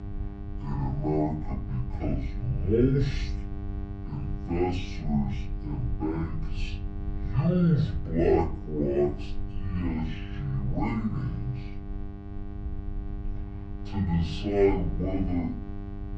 in America because most investors and banks use BlackRock's ESG ratings to decide whether